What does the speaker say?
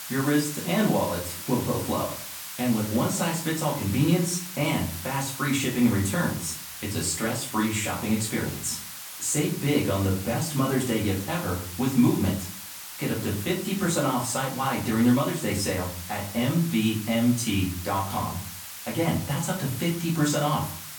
your wrist and wallet will both love. And with one size fits all convenience and fast free shipping and returns, it's a stress free shopping experience. Save big on the best Mother's Day gift ever with Movement. Get up to 50% off site wide during their Mother's Day sale at MVMT.com. Again, that's up to 50% off